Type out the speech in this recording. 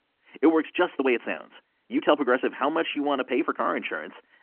It works just the way it sounds. You tell Progressive how much you want to pay for car insurance,